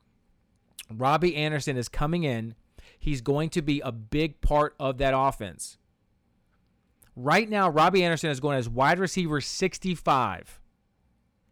Robbie Anderson is coming in, he's going to be a big part of that offense right now, robbie anderson is going as wide receiver 65.